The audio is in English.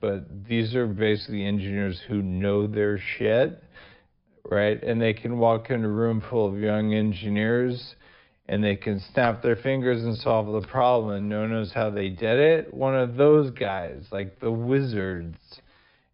these are basically engineers who know their shit, right? And they can walk into a room full of young engineers and they can snap their fingers and solve the problem and no one knows how they did it. One of those guys, like the wizards,